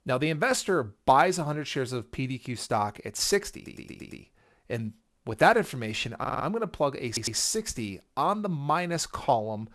Now the investor buys 100 shares of PDQ stock at 60. And with that information, I'm going to plug a 60 on the minus column